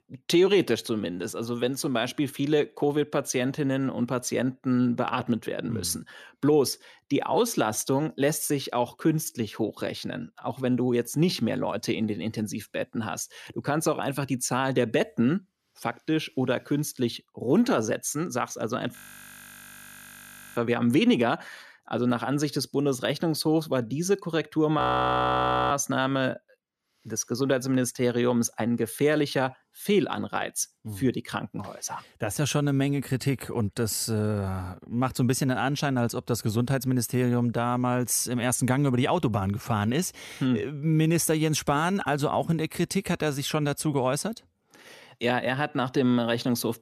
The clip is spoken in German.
Theoretisch zumindest. Also wenn zum Beispiel viele Covid-Patientinnen und Patienten beatmet werden müssen. Bloß die Auslastung lässt sich auch künstlich hochrechnen, auch wenn du jetzt nicht mehr Leute in den Intensivbetten hast. Du kannst auch einfach die Zahl der Betten faktisch oder künstlich runtersetzen. Sagst also einfach, wir haben weniger. Also nach Ansicht des Bundesrechnungshofs war diese Korrekturmaßnahme des Gesundheitsministeriums ein gefährlicher Fehlanreiz hm. für die Krankenhäuser. Das ist ja schon eine Menge Kritik und das macht so ein bisschen den Anschein, als ob das Gesundheitsministerium damals im ersten Gang über die Autobahn gefahren ist. Hm. Minister Jens Spahn, also auch in der Kritik, hat er sich schon dazu geäußert? Ja, er hat nach dem